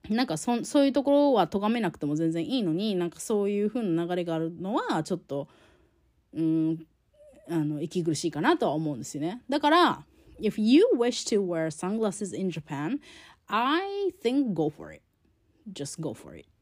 なんかそ,そういうところは咎めなくても全然いいのになんかそういう風な流れがあるのはちょっと。うんあの息苦しいかなとは思うんですよね。だから if you wish to wear sunglasses in Japan, I think go for it. Just go for